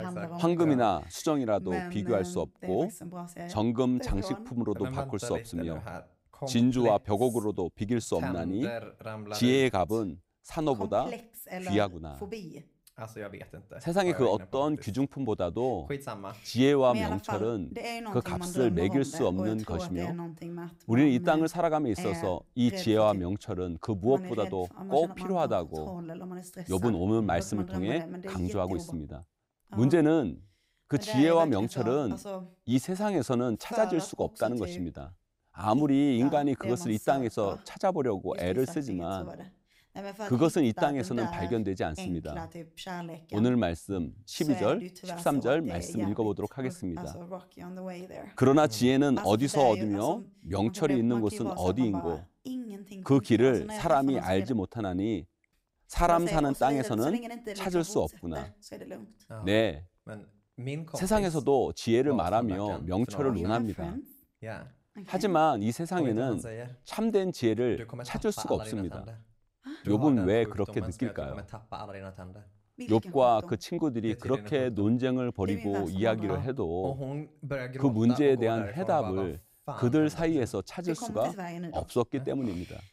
황금이나 수정이라도 비교할 수 없고, 정금 장식품으로도 바꿀 수 없으며, 진주와 벽옥으로도 비길 수 없나니 지혜의 값은 산호보다 귀하구나. 세상의 그 어떤 귀중품보다도 지혜와 명철은 그 값을 매길 수 없는 것이며 우리는 이 땅을 살아가며 있어서 이 지혜와 명철은 그 무엇보다도 꼭 필요하다고 여분 오는 말씀을 통해 강조하고 있습니다. 문제는 그 지혜와 명철은 이 세상에서는 찾아질 수가 없다는 것입니다. 아무리 인간이 그것을 이 땅에서 찾아보려고 애를 쓰지만 그것은 이 땅에서는 발견되지 않습니다. 오늘 말씀 12절, 13절 말씀 읽어보도록 하겠습니다. 그러나 지혜는 어디서 얻으며 명철이 있는 곳은 어디인고 그 길을 사람이 알지 못하나니 사람 사는 땅에서는 찾을 수 없구나. 네. 세상에서도 지혜를 말하며 명철을 논합니다. 하지만 이 세상에는 참된 지혜를 찾을 수가 없습니다. 욥은 왜 그렇게 느낄까요? 욥과 그 친구들이 그렇게 논쟁을 벌이고 이야기를 해도 그 문제에 대한 해답을 그들 사이에서 찾을 수가 없었기 때문입니다.